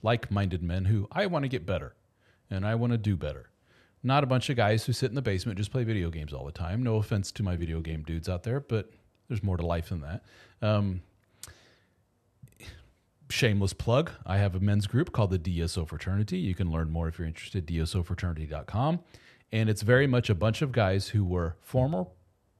like-minded men who i want to get better and i want to do better not a bunch of guys who sit in the basement, and just play video games all the time. No offense to my video game dudes out there, but there's more to life than that. Um, shameless plug, I have a men's group called the DSO Fraternity. You can learn more if you're interested, DSOfraternity.com. And it's very much a bunch of guys who were former